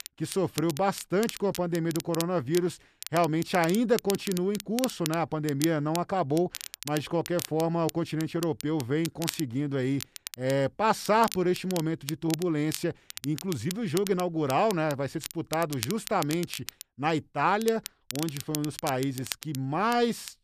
que sofreu bastante com a pandemia do coronavírus, realmente ainda continua em curso, né? a pandemia não acabou, mas de qualquer forma o continente europeu vem conseguindo aí, é, passar por este momento de turbulência, inclusive o jogo inaugural né? vai ser disputado justamente na Itália onde foi um dos países que mais